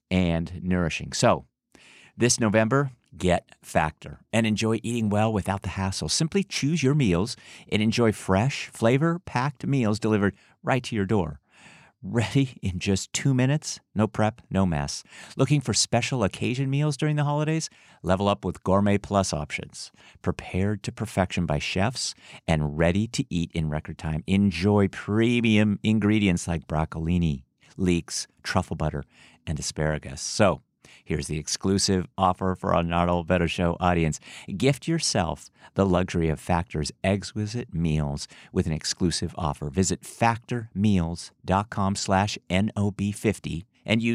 and nourishing so this november get factor and enjoy eating well without the hassle simply choose your meals and enjoy fresh flavor packed meals delivered right to your door ready in just 2 minutes no prep no mess looking for special occasion meals during the holidays level up with gourmet plus options prepared to perfection by chefs and ready to eat in record time enjoy premium ingredients like broccolini leeks truffle butter and asparagus so Here's the exclusive offer for our not all better show audience. Gift yourself the luxury of Factor's exquisite meals with an exclusive offer. Visit factormeals.com slash NOB fifty and